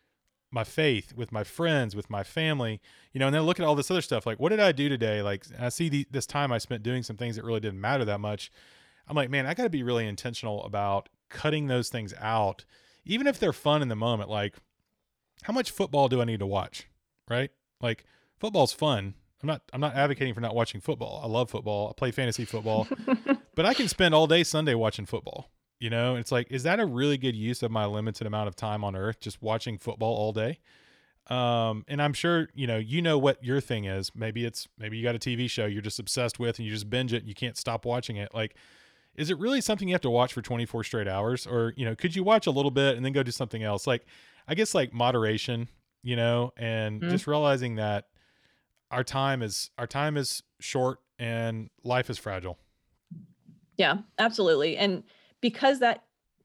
my faith with my friends with my family you know and then I look at all this other stuff like what did i do today like i see the, this time i spent doing some things that really didn't matter that much i'm like man i got to be really intentional about cutting those things out even if they're fun in the moment like how much football do i need to watch right like football's fun i'm not i'm not advocating for not watching football i love football i play fantasy football but i can spend all day sunday watching football you know, it's like is that a really good use of my limited amount of time on earth just watching football all day? Um and I'm sure, you know, you know what your thing is. Maybe it's maybe you got a TV show you're just obsessed with and you just binge it, and you can't stop watching it. Like is it really something you have to watch for 24 straight hours or, you know, could you watch a little bit and then go do something else? Like I guess like moderation, you know, and mm-hmm. just realizing that our time is our time is short and life is fragile. Yeah, absolutely. And because that